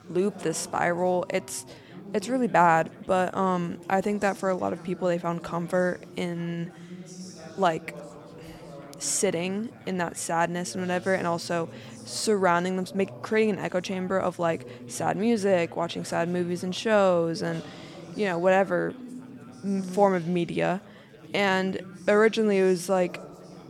loop this spiral it's it's really bad but um i think that for a lot of people they found comfort in like Sitting in that sadness and whatever, and also surrounding them, make, creating an echo chamber of like sad music, watching sad movies and shows, and you know, whatever mm-hmm. form of media. And originally it was like